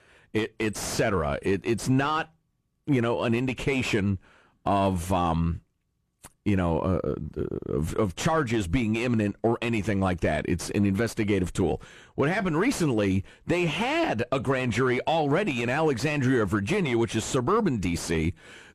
It, Etc. It, it's not, you know, an indication of, um, you know, uh, of, of charges being imminent or anything like that. It's an investigative tool. What happened recently, they had a grand jury already in Alexandria, Virginia, which is suburban DC.